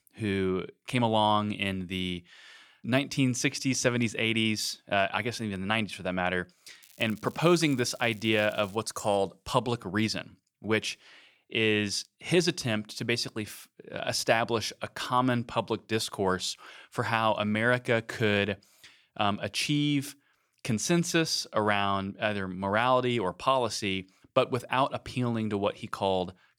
who came along in the 1960s, 70s, 80s, uh, I guess even the 90s for that matter, and proposing this idea of what's called public reason, which is his attempt to basically f- establish a common public discourse for how America could um, achieve. Consensus around either morality or policy, but without appealing to what he called